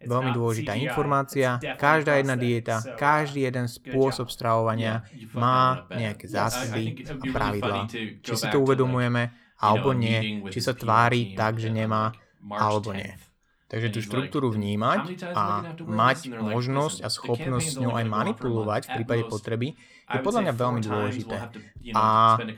veľmi dôležitá informácia, každá jedna dieta, každý jeden spôsob stravovania má nejaké zásady a pravidlá. Či si to uvedomujeme, alebo nie, či sa tvári tak, že nemá, alebo nie. Takže tú štruktúru vnímať a mať možnosť a schopnosť s ňou aj manipulovať v prípade potreby je podľa mňa veľmi dôležité. A